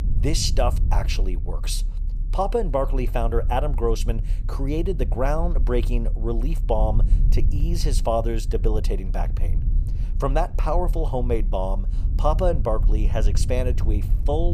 This stuff actually works. Papa and Barkley founder Adam Grossman created the groundbreaking relief bomb to ease his father's debilitating back pain. From that powerful homemade bomb, Papa and Barkley has expanded to a full